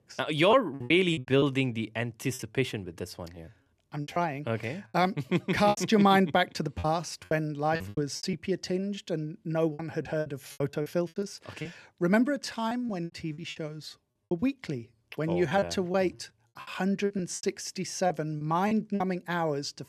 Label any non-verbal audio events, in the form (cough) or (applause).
Uh, you're really building the anticipation with this one here. I'm trying. Okay. Um, (laughs) Cast your mind back to the past when life Mm -hmm. was sepia tinged and no one had heard of photo filters. Okay. Remember a time when TV shows were weekly, when you had uh, to wait. Hundred and sixty-seven mind-numbing hours to